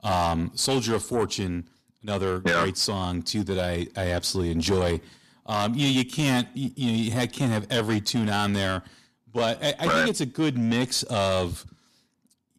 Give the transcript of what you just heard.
Um, Soldier of Fortune, another yeah. great song too that I, I absolutely enjoy. Um, you know, you can't, you know, you ha- can't have every tune on there, but I, I right. think it's a good mix of,